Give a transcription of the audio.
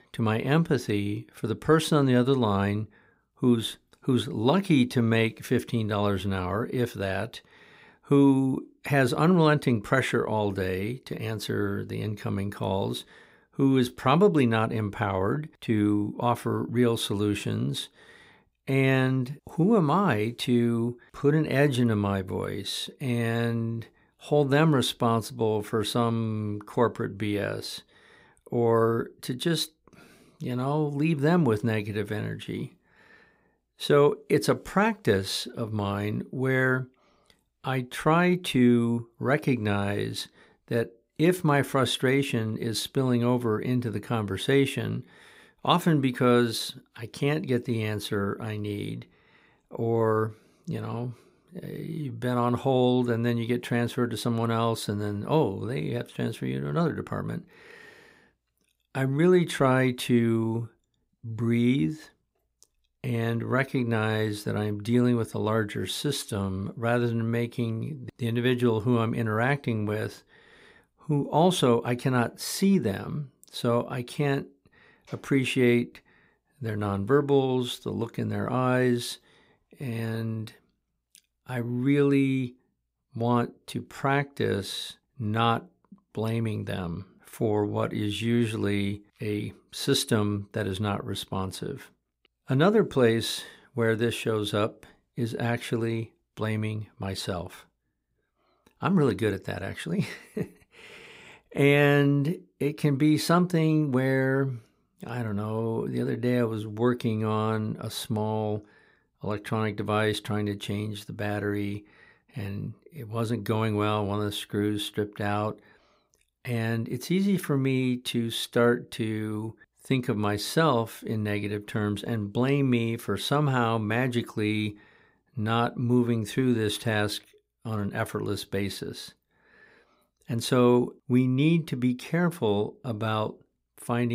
to my empathy for the person on the other line who's who's lucky to make fifteen dollars an hour if that, who has unrelenting pressure all day to answer the incoming calls, who is probably not empowered to offer real solutions, and who am I to put an edge into my voice and Hold them responsible for some corporate BS or to just, you know, leave them with negative energy. So it's a practice of mine where I try to recognize that if my frustration is spilling over into the conversation, often because I can't get the answer I need or, you know, You've been on hold, and then you get transferred to someone else, and then, oh, they have to transfer you to another department. I really try to breathe and recognize that I'm dealing with a larger system rather than making the individual who I'm interacting with, who also I cannot see them, so I can't appreciate their nonverbals, the look in their eyes, and I really want to practice not blaming them for what is usually a system that is not responsive. Another place where this shows up is actually blaming myself. I'm really good at that, actually. and it can be something where, I don't know, the other day I was working on a small. Electronic device trying to change the battery and it wasn't going well. One of the screws stripped out. And it's easy for me to start to think of myself in negative terms and blame me for somehow magically not moving through this task on an effortless basis. And so we need to be careful about